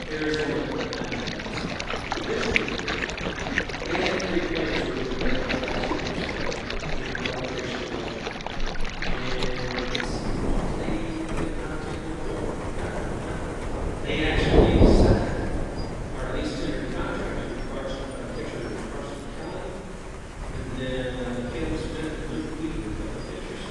Arizona Diamondbacks. Now this year, they had three players who would have met that criteria as far as being arbitration eligible. And let's see the ones they did a non tender with. Nope, none, none. They actually signed, or at least tendered a contract to uh, catcher Carson Kelly, and then uh, Caleb Smith and Luke Weaver, a couple of pitchers.